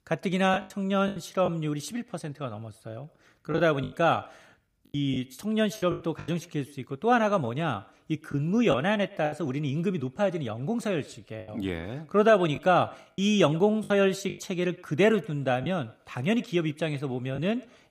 가뜩이나 청년 실업률이 11%가 넘었어요. 그러다 보니까 이 청년 실업을 또 가중시킬 수 있고 또 하나가 뭐냐. 이 근무 연한에 따라서 우리는 임금이 높아지는 연공서열식이에요. 예. 그러다 보니까 이 연공서열식 체계를 그대로 둔다면 당연히 기업 입장에서 보면은